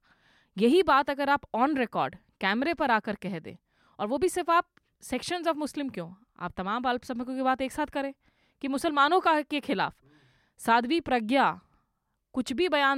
यही बात अगर आप ऑन रिकॉर्ड कैमरे पर आकर कह दें और वो भी सिर्फ आप सेक्शन्स ऑफ मुस्लिम क्यों आप तमाम अल्पसंख्यकों की बात एक साथ करें कि मुसलमानों का के खिलाफ साध्वी प्रज्ञा कुछ भी